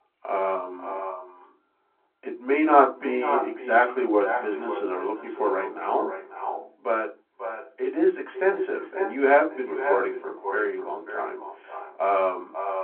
it may not be exactly what businesses are looking for right now, but it is extensive and you have been recording for a very long time.